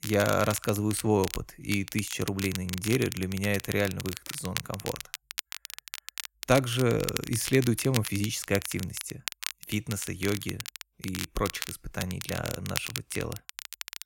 я рассказываю свой опыт, и тысяча рублей на неделю для меня это реально выход из зоны комфорта. Также исследую тему физической активности, фитнеса, йоги и прочих испытаний для нашего тела.